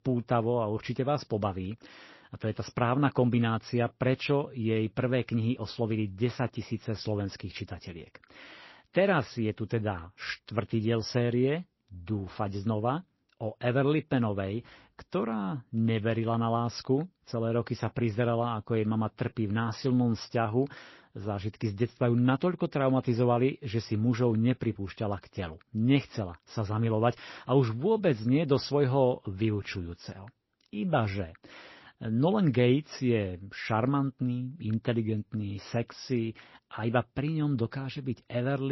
pútavo a určite vás pobaví. A to je tá správna kombinácia, prečo jej prvé knihy oslovili 10 tisíce slovenských čitateliek. Teraz je tu teda štvrtý diel série, dúfať znova, o Everly Penovej, ktorá neverila na lásku, celé roky sa prizerala, ako jej mama trpí v násilnom vzťahu. Zážitky z detstva ju natoľko traumatizovali, že si mužov nepripúšťala k telu. Nechcela sa zamilovať a už vôbec nie do svojho vyučujúceho. Ibaže... Nolan Gates je šarmantný, inteligentný, sexy a iba pri ňom dokáže byť